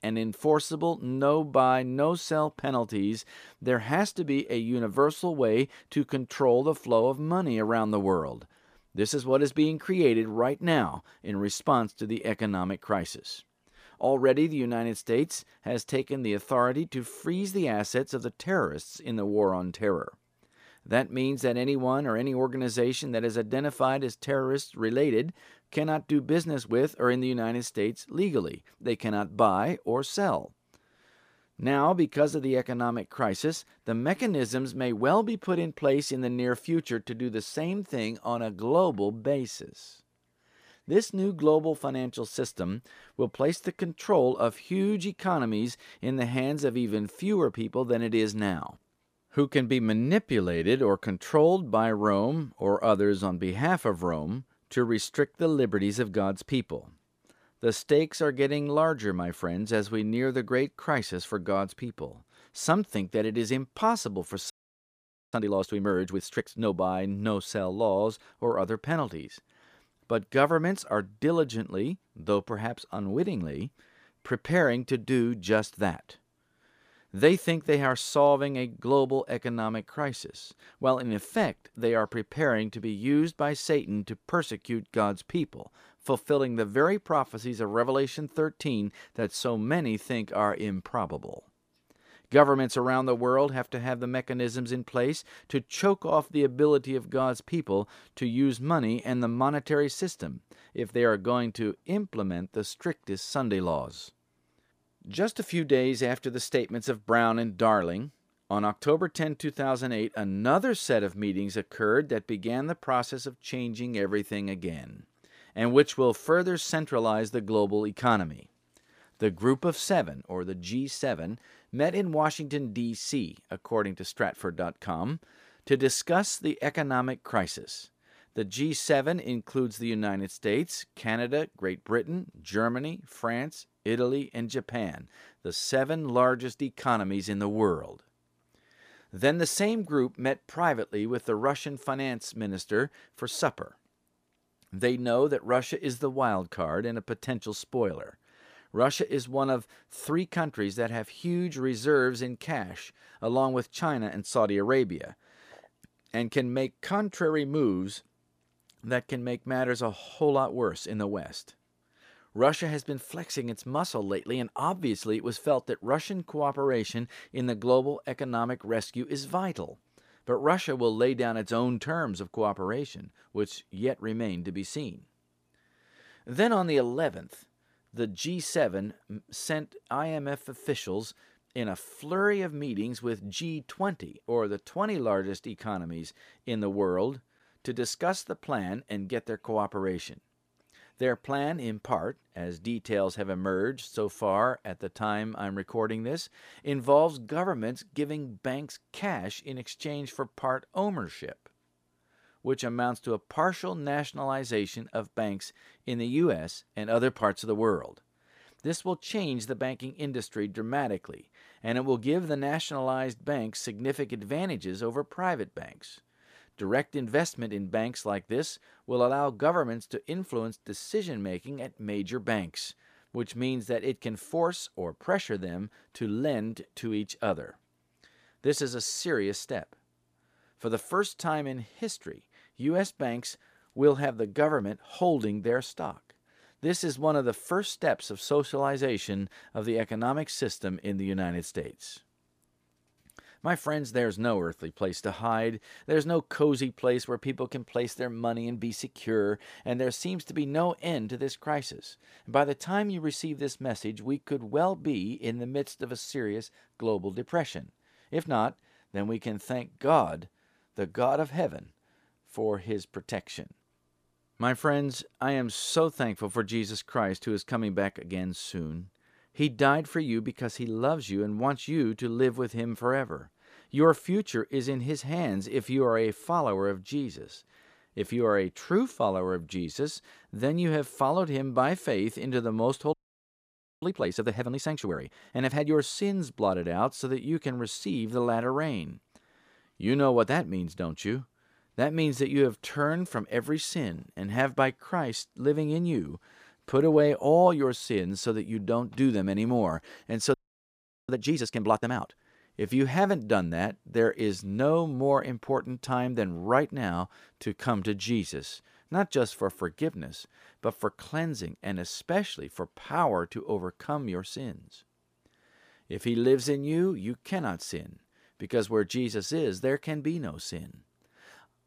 and enforceable no buy, no sell penalties, there has to be a universal way to control the flow of money around the world. This is what is being created right now in response to the economic crisis. Already the United States has taken the authority to freeze the assets of the terrorists in the War on Terror. That means that anyone or any organization that is identified as terrorist related cannot do business with or in the United States legally. They cannot buy or sell. Now, because of the economic crisis, the mechanisms may well be put in place in the near future to do the same thing on a global basis. This new global financial system will place the control of huge economies in the hands of even fewer people than it is now. Who can be manipulated or controlled by Rome or others on behalf of Rome to restrict the liberties of God's people? The stakes are getting larger, my friends, as we near the great crisis for God's people. Some think that it is impossible for Sunday laws to emerge with strict no buy, no sell laws or other penalties. But governments are diligently, though perhaps unwittingly, preparing to do just that. They think they are solving a global economic crisis, while in effect they are preparing to be used by Satan to persecute God's people, fulfilling the very prophecies of Revelation 13 that so many think are improbable. Governments around the world have to have the mechanisms in place to choke off the ability of God's people to use money and the monetary system if they are going to implement the strictest Sunday laws. Just a few days after the statements of Brown and Darling, on October 10, 2008, another set of meetings occurred that began the process of changing everything again, and which will further centralize the global economy. The Group of Seven, or the G7, met in Washington, D.C., according to Stratford.com, to discuss the economic crisis. The G7 includes the United States, Canada, Great Britain, Germany, France, Italy and Japan, the seven largest economies in the world. Then the same group met privately with the Russian finance minister for supper. They know that Russia is the wild card and a potential spoiler. Russia is one of three countries that have huge reserves in cash, along with China and Saudi Arabia, and can make contrary moves that can make matters a whole lot worse in the West. Russia has been flexing its muscle lately, and obviously it was felt that Russian cooperation in the global economic rescue is vital. But Russia will lay down its own terms of cooperation, which yet remain to be seen. Then on the 11th, the G7 sent IMF officials in a flurry of meetings with G20, or the 20 largest economies in the world, to discuss the plan and get their cooperation. Their plan, in part, as details have emerged so far at the time I'm recording this, involves governments giving banks cash in exchange for part ownership, which amounts to a partial nationalization of banks in the U.S. and other parts of the world. This will change the banking industry dramatically, and it will give the nationalized banks significant advantages over private banks. Direct investment in banks like this will allow governments to influence decision making at major banks, which means that it can force or pressure them to lend to each other. This is a serious step. For the first time in history, U.S. banks will have the government holding their stock. This is one of the first steps of socialization of the economic system in the United States. My friends, there's no earthly place to hide. There's no cozy place where people can place their money and be secure. And there seems to be no end to this crisis. And by the time you receive this message, we could well be in the midst of a serious global depression. If not, then we can thank God, the God of heaven, for his protection. My friends, I am so thankful for Jesus Christ, who is coming back again soon. He died for you because he loves you and wants you to live with him forever. Your future is in His hands if you are a follower of Jesus. If you are a true follower of Jesus, then you have followed him by faith into the most holy place of the heavenly sanctuary, and have had your sins blotted out so that you can receive the latter rain. You know what that means, don't you? That means that you have turned from every sin and have by Christ living in you, put away all your sins so that you don't do them any anymore, and so that Jesus can blot them out. If you haven't done that, there is no more important time than right now to come to Jesus, not just for forgiveness, but for cleansing and especially for power to overcome your sins. If He lives in you, you cannot sin, because where Jesus is, there can be no sin.